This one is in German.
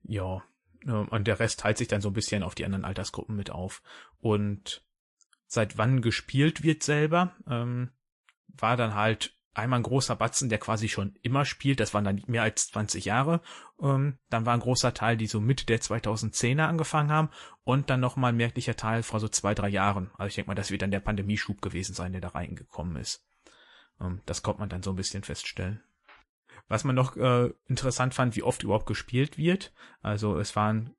ja, äh, und der Rest teilt sich dann so ein bisschen auf die anderen Altersgruppen mit auf. Und seit wann gespielt wird selber, ähm, war dann halt Einmal ein großer Batzen, der quasi schon immer spielt. Das waren dann mehr als 20 Jahre. Dann war ein großer Teil, die so Mitte der 2010er angefangen haben. Und dann nochmal ein merklicher Teil vor so zwei, drei Jahren. Also ich denke mal, das wird dann der Pandemieschub gewesen sein, der da reingekommen ist. Das konnte man dann so ein bisschen feststellen. Was man noch interessant fand, wie oft überhaupt gespielt wird. Also es waren